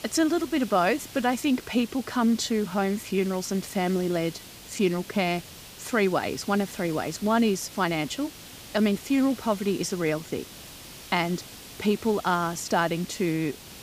It's a little bit of both, but I think people come to home funerals and family led funeral care three ways. One of three ways. One is financial. I mean funeral poverty is a real thing. And people are starting to